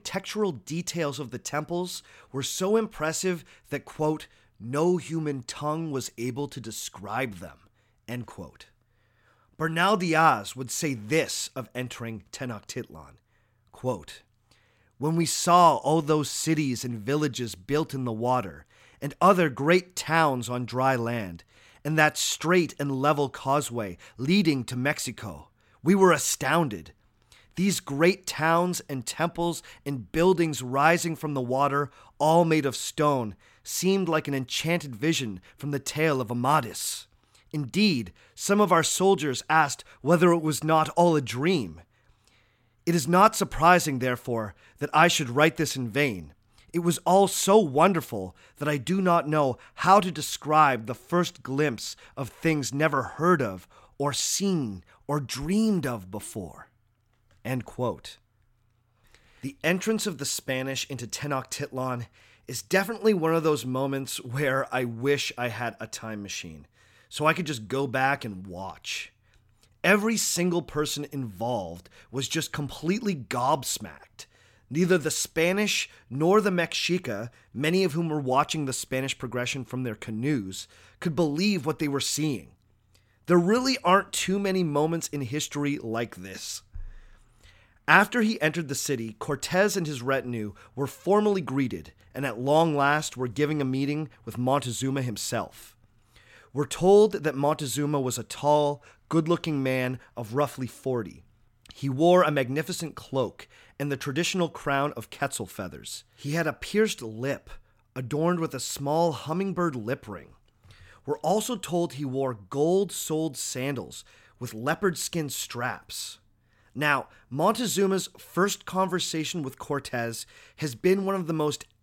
details of the temples were so impressive that quote no human tongue was able to describe them end quote bernal diaz would say this of entering tenochtitlan quote. When we saw all those cities and villages built in the water, and other great towns on dry land, and that straight and level causeway leading to Mexico, we were astounded. These great towns and temples and buildings rising from the water, all made of stone, seemed like an enchanted vision from the tale of Amadis. Indeed, some of our soldiers asked whether it was not all a dream. It is not surprising, therefore, that I should write this in vain. It was all so wonderful that I do not know how to describe the first glimpse of things never heard of, or seen, or dreamed of before. End quote. The entrance of the Spanish into Tenochtitlan is definitely one of those moments where I wish I had a time machine so I could just go back and watch every single person involved was just completely gobsmacked neither the spanish nor the mexica many of whom were watching the spanish progression from their canoes could believe what they were seeing. there really aren't too many moments in history like this after he entered the city cortez and his retinue were formally greeted and at long last were giving a meeting with montezuma himself we're told that montezuma was a tall good-looking man of roughly forty he wore a magnificent cloak and the traditional crown of quetzal feathers he had a pierced lip adorned with a small hummingbird lip ring. we're also told he wore gold soled sandals with leopard skin straps now montezuma's first conversation with cortez has been one of the most